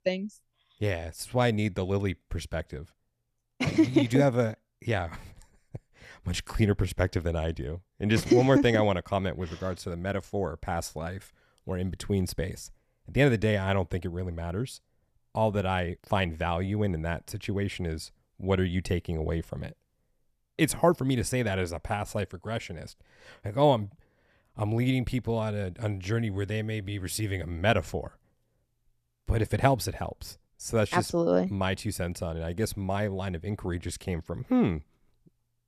things. Yeah, that's why I need the lily perspective. You do have a yeah, much cleaner perspective than I do. And just one more thing I want to comment with regards to the metaphor, past life or in between space. At the end of the day, I don't think it really matters all that i find value in in that situation is what are you taking away from it it's hard for me to say that as a past life regressionist like oh i'm i'm leading people on a on a journey where they may be receiving a metaphor but if it helps it helps so that's just Absolutely. my two cents on it i guess my line of inquiry just came from hmm